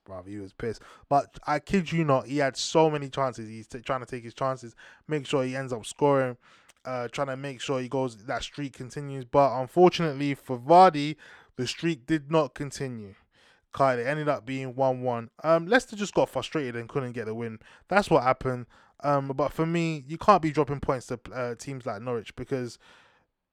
brother. He was pissed. But I kid you not, he had so many chances. He's t- trying to take his chances, make sure he ends up scoring, uh, trying to make sure he goes, that streak continues. But unfortunately for Vardy, the streak did not continue. Kyle, it ended up being 1-1. Um, Leicester just got frustrated and couldn't get the win. That's what happened. Um, but for me, you can't be dropping points to uh, teams like Norwich because...